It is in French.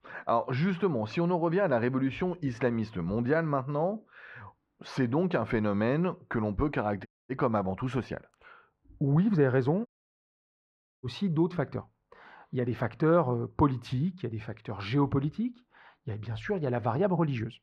Alors justement, si on en revient à la révolution islamiste mondiale maintenant. C'est donc un phénomène que l'on peut caractériser comme avant tout social. Oui, vous avez raison, aussi d'autres facteurs. Il y a des facteurs euh, politiques, il y a des facteurs géopolitiques, il y a bien sûr, il y a la variable religieuse.